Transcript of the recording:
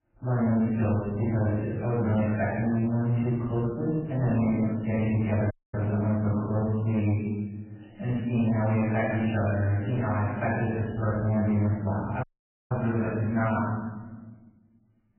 Learn these skills because I wasn't really affecting anyone too closely. And then maybe like getting together with someone so closely and seeing how we affect each other and seeing how I affected this person and being like, wow, I would really like to not